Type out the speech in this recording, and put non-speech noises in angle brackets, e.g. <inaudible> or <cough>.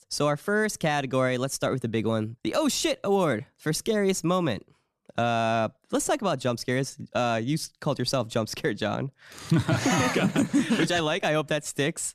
So, our first category, let's start with the big one the Oh Shit Award for Scariest Moment. Uh, let's talk about jump scares. Uh, you called yourself Jump Scare John, <laughs> oh, <God. laughs> which I like. I hope that sticks.